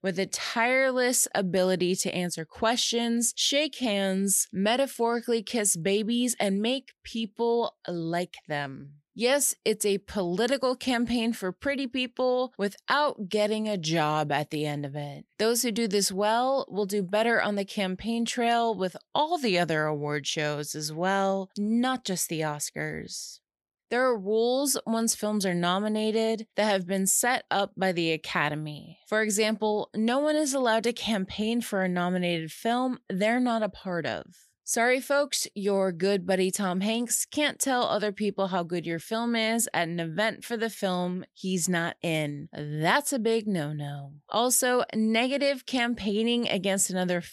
with a tireless ability to answer questions, shake hands, metaphorically kiss babies, and make people like them. Yes, it's a political campaign for pretty people without getting a job at the end of it. Those who do this well will do better on the campaign trail with all the other award shows as well, not just the Oscars. There are rules once films are nominated that have been set up by the Academy. For example, no one is allowed to campaign for a nominated film they're not a part of. Sorry, folks, your good buddy Tom Hanks can't tell other people how good your film is at an event for the film he's not in. That's a big no no. Also, negative campaigning against another